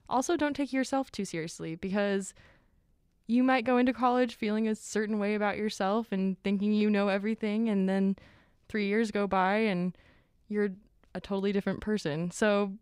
also don't take yourself too seriously because you might go into college feeling a certain way about yourself and thinking you know everything, and then three years go by and you're a totally different person. So